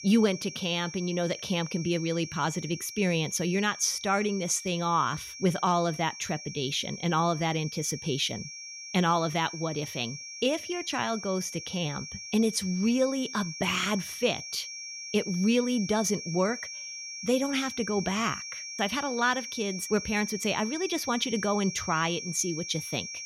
you went to camp and you know that camp can be a really positive experience so you're not starting this thing off with all of that trepidation and all of that anticipation and all of that what ifing if your child goes to camp and it's really a bad fit, it really doesn't work, they don't have to go back. So I've had a lot of kids where parents would say, I really just want you to go and try it and see what you think.